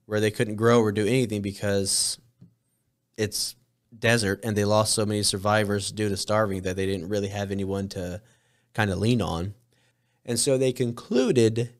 where they couldn't grow or do anything because it's desert and they lost so many survivors due to starving that they didn't really have anyone to kind of lean on. And so they concluded